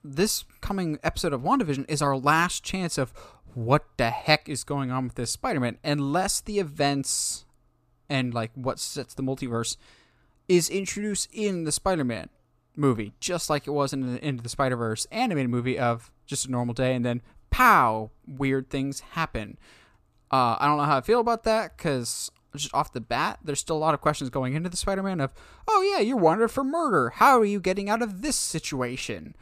this coming episode of WandaVision is our last chance of what the heck is going on with this Spider Man, unless the events and like what sets the multiverse is introduced in the Spider Man movie, just like it was in the, the Spider Verse animated movie of just a normal day, and then pow, weird things happen. Uh, I don't know how I feel about that because. Just off the bat, there's still a lot of questions going into the Spider Man of, oh yeah, you're wanted for murder. How are you getting out of this situation?